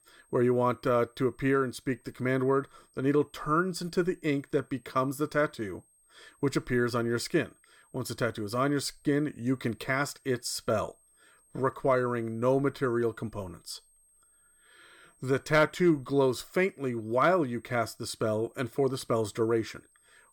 Where you want uh, to appear and speak the command word. The needle turns into the ink that becomes the tattoo, which appears on your skin. Once the tattoo is on your skin, you can cast its spell, requiring no material components the tattoo glows faintly while you cast the spell and for the spell's duration